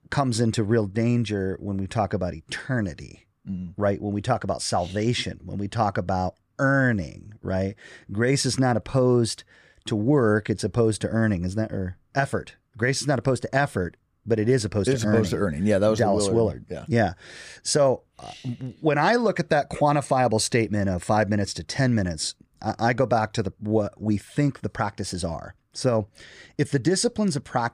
comes into real danger when we talk about eternity, mm. right? When we talk about salvation, when we talk about earning, right? Grace is not opposed to work it's opposed to earning isn't that or effort grace is not opposed to effort but it is opposed, it is to, opposed earning. to earning yeah that was dallas a willard. willard yeah yeah so uh, when i look at that quantifiable statement of five minutes to ten minutes I-, I go back to the what we think the practices are so if the disciplines of